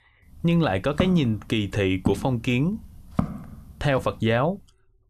nhưng lại có cái nhìn kỳ thị của phong kiến theo phật giáo